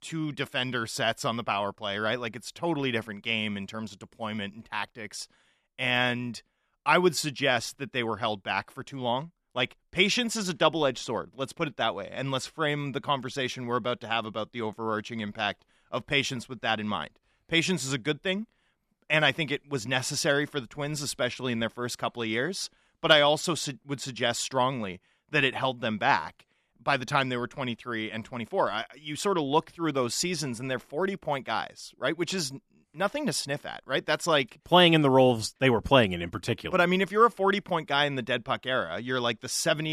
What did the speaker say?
two defender sets on the power play right like it's a totally different game in terms of deployment and tactics and I would suggest that they were held back for too long. Like, patience is a double edged sword. Let's put it that way. And let's frame the conversation we're about to have about the overarching impact of patience with that in mind. Patience is a good thing. And I think it was necessary for the twins, especially in their first couple of years. But I also su- would suggest strongly that it held them back by the time they were 23 and 24. I, you sort of look through those seasons, and they're 40 point guys, right? Which is. Nothing to sniff at, right? That's like playing in the roles they were playing in, in particular. But I mean, if you're a forty point guy in the dead puck era, you're like the